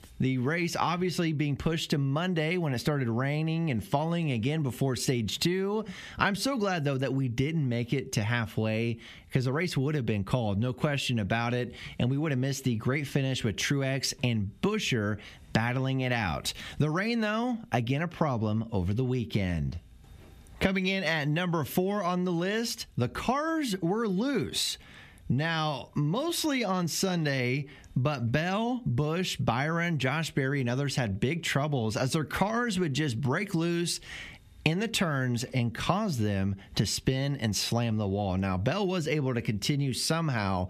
The race obviously being pushed to Monday when it started raining and falling again before stage two. I'm so glad though that we didn't make it to halfway because the race would have been called, no question about it. And we would have missed the great finish with Truex and Busher battling it out. The rain though, again a problem over the weekend. Coming in at number four on the list, the cars were loose. Now, mostly on Sunday, but Bell, Bush, Byron, Josh Berry, and others had big troubles as their cars would just break loose in the turns and cause them to spin and slam the wall. Now, Bell was able to continue somehow.